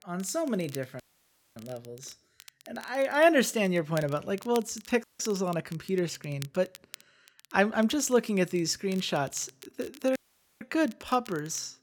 on so many different levels, and I, I understand your point about like well it's pixels on a computer screen, but I'm I'm just looking at these screenshots. They're good puppers,